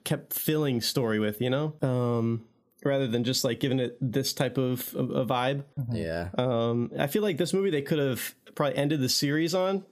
kept filling story with, you know, um, rather than just like giving it this type of a vibe. Yeah. Um, I feel like this movie they could have probably ended the series on,